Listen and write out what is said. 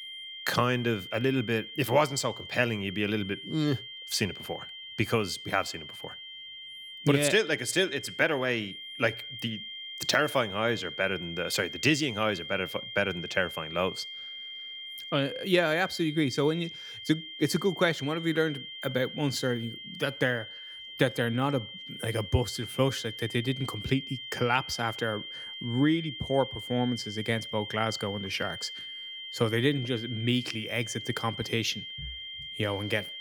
kind of a little bit if it wasn't so compelling, you'd be a little bit. Eh. Seen it before because we have seen it before, but yeah. it's still like it's still it's a better way. Like the the terrifying highs are better than the sorry the dizzying highs are better better than the terrifying lows. Uh, yeah, I absolutely agree. So when you, it's a, it's a good question. What have we learned about Munster that they're that they're not a like a busted flush, like that they didn't completely collapse after really poor performances against both Glasgow and the Sharks, so they didn't just meekly exit the competition, you know, and get.